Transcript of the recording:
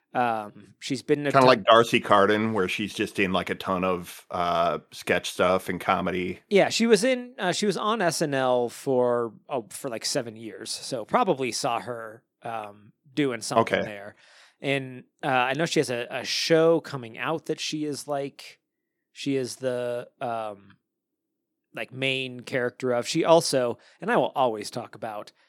Um, she's been in kind of ton- like Darcy Carden where she's just in like a ton of, uh, sketch stuff and comedy. Yeah. She was in, uh, she was on SNL for, oh, for like seven years. So probably saw her, um, doing something okay. there. And, uh, I know she has a, a show coming out that she is like, she is the, um, like main character of she also, and I will always talk about,